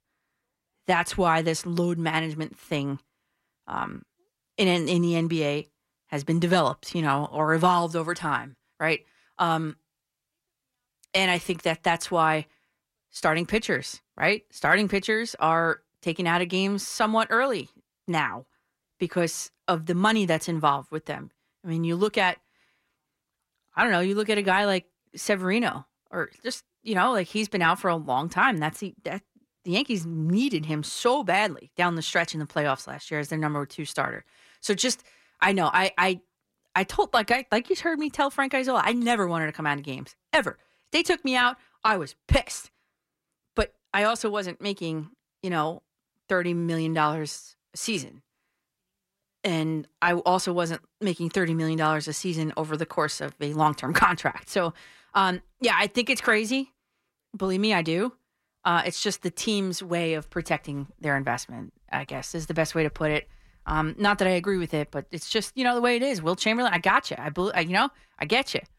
that's why this load management thing um, in, in the nba has been developed, you know, or evolved over time, right? Um, and i think that that's why starting pitchers, right, starting pitchers are taking out of games somewhat early now because of the money that's involved with them. i mean, you look at, i don't know, you look at a guy like severino or just, you know, like he's been out for a long time. That's the, that, the yankees needed him so badly down the stretch in the playoffs last year as their number two starter. So just I know, I I I told like I like you've heard me tell Frank Isola, I never wanted to come out of games. Ever. They took me out, I was pissed. But I also wasn't making, you know, thirty million dollars a season. And I also wasn't making thirty million dollars a season over the course of a long term contract. So um yeah, I think it's crazy. Believe me, I do. Uh it's just the team's way of protecting their investment, I guess is the best way to put it. Um, Not that I agree with it, but it's just you know the way it is. Will Chamberlain, I got gotcha. you. I believe you know I get you.